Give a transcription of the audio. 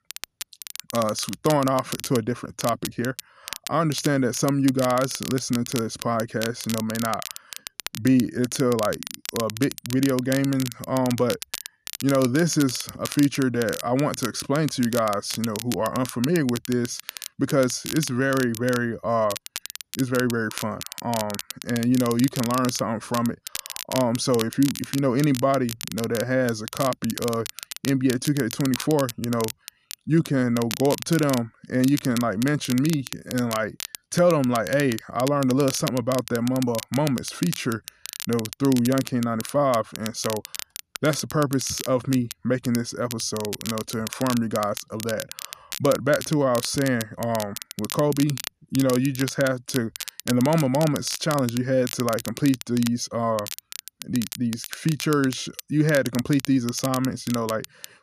uh, so throwing off to a different topic here. I understand that some of you guys listening to this podcast, you know, may not be into like big video gaming, um, but. You know, this is a feature that I want to explain to you guys, you know, who are unfamiliar with this because it's very, very, uh it's very, very fun. Um and you know, you can learn something from it. Um, so if you if you know anybody, you know, that has a copy of NBA two K twenty four, you know, you can you know, go up to them and you can like mention me and like tell them like, Hey, I learned a little something about that Mumba moments feature, you know, through Young King ninety five and so that's the purpose of me making this episode you know to inform you guys of that, but back to what I was saying um with Kobe, you know you just have to in the moment moments challenge you had to like complete these uh these these features you had to complete these assignments you know like